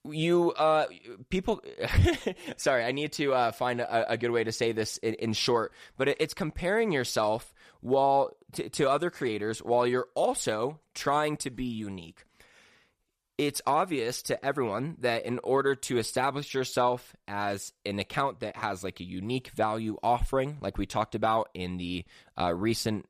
you, uh, people. sorry, I need to uh, find a, a good way to say this in, in short. But it, it's comparing yourself while t- to other creators while you're also trying to be unique. It's obvious to everyone that in order to establish yourself as an account that has like a unique value offering, like we talked about in the uh, recent.